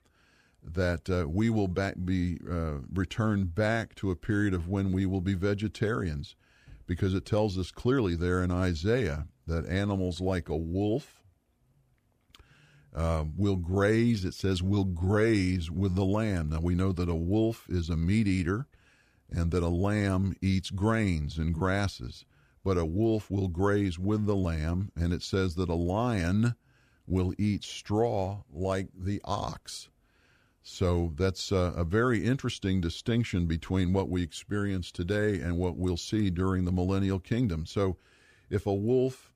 that uh, we will back be uh, returned back to a period of when we will be vegetarians because it tells us clearly there in Isaiah that animals like a wolf uh, will graze, it says, will graze with the lamb. Now we know that a wolf is a meat eater and that a lamb eats grains and grasses, but a wolf will graze with the lamb. And it says that a lion will eat straw like the ox. So, that's a very interesting distinction between what we experience today and what we'll see during the millennial kingdom. So, if a wolf